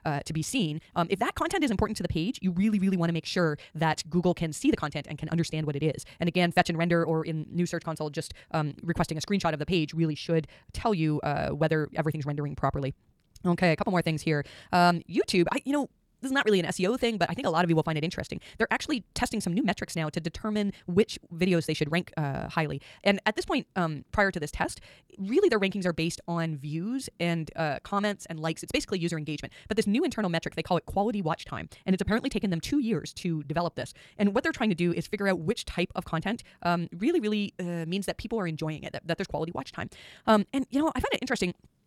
to be seen. Um, if that content is important to the page, you really, really want to make sure that Google can see the content and can understand what it is. And again, fetch and render or in new Search Console, just um, requesting a screenshot of the page really should. Tell you uh, whether everything's rendering properly. Okay, a couple more things here. Um, YouTube, I you know, this is not really an SEO thing, but I think a lot of you will find it interesting. They're actually testing some new metrics now to determine which videos they should rank uh, highly. And at this point, um, prior to this test. Really, their rankings are based on views and uh, comments and likes. It's basically user engagement. But this new internal metric, they call it quality watch time, and it's apparently taken them two years to develop this. And what they're trying to do is figure out which type of content um, really, really uh, means that people are enjoying it—that that there's quality watch time. Um, and you know, I find it interesting